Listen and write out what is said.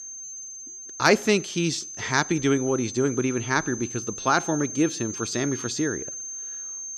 I think he's happy doing what he's doing, but even happier because the platform it gives him for Sami for Syria,